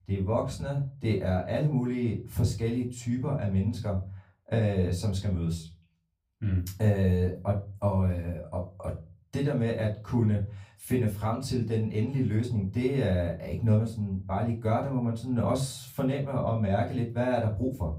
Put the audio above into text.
det er voksne, det er alle mulige forskellige typer af mennesker, øh, som skal mødes. Mm. Øh, og, og, og, og det der med at kunne finde frem til den endelige løsning, det er, er ikke noget, man sådan bare lige gør, der må man sådan også fornemme og mærke lidt, hvad er der brug for.